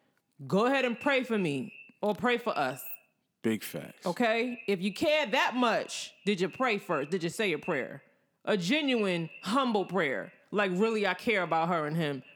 Go ahead and pray for me or pray for us. Big facts. Okay? If you care that much, did you pray first? Did you say a prayer? A genuine, humble prayer. Like really, I care about her and him